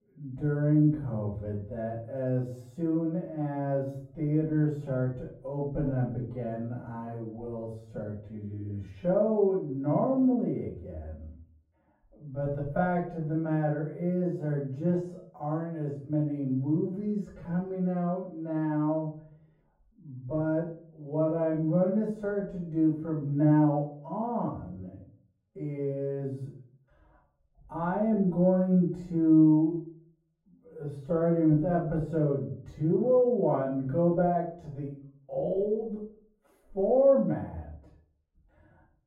during COVID that as soon as theaters start to open up again, I will start to do show normally again. But the fact of the matter is, there just aren't as many movies coming out now. But what I'm going to start to do from now on is I am going to, starting with episode 201, go back to the old format.